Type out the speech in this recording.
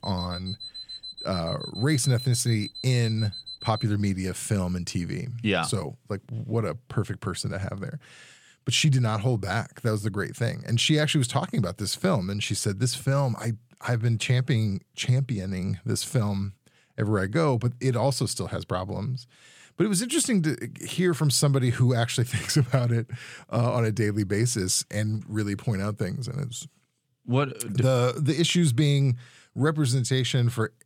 on uh, race and ethnicity in, popular media film and TV. Yeah. So like what a perfect person to have there. But she did not hold back. That was the great thing. And she actually was talking about this film and she said this film I have been championing, championing this film everywhere I go, but it also still has problems. But it was interesting to hear from somebody who actually thinks about it uh, on a daily basis and really point out things and it's what the the issues being representation for